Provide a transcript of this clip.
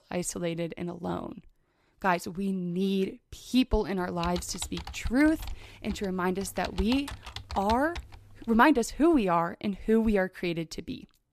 isolated and alone. Guys, we need people in our lives to speak truth and to remind us that we are, remind us who we are and who we are created to be.